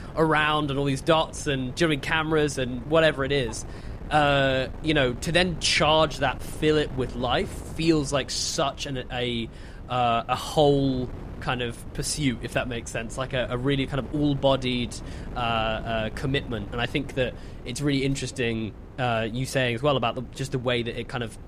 around and all these dots and cameras and whatever it is uh, you know, to then charge that, fill it with life, feels like such an a a, uh, a whole kind of pursuit, if that makes sense, like a, a really kind of all-bodied uh, uh, commitment. And I think that it's really interesting uh, you saying as well about the, just the way that it kind of